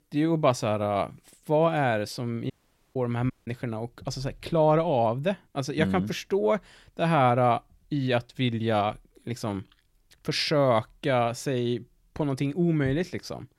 ju och bara så här, uh, vad är det som egentligen får de här människorna att, alltså, klara av det? Alltså jag mm. kan förstå det här uh, i att vilja, liksom, försöka sig på någonting omöjligt liksom.